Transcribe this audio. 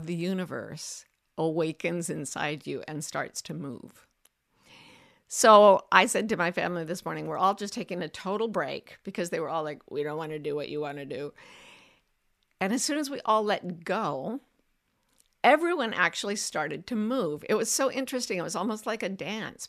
the universe awakens inside you and starts to move. So I said to my family this morning, We're all just taking a total break because they were all like, We don't want to do what you want to do. And as soon as we all let go, everyone actually started to move. It was so interesting. It was almost like a dance.